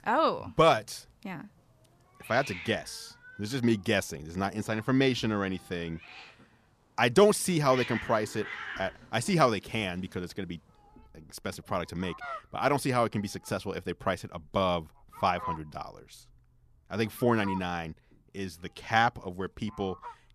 oh but yeah if i had to guess this is just me guessing this is not inside information or anything i don't see how they can price it at i see how they can because it's going to be an expensive product to make but i don't see how it can be successful if they price it above $500 i think $499 is the cap of where people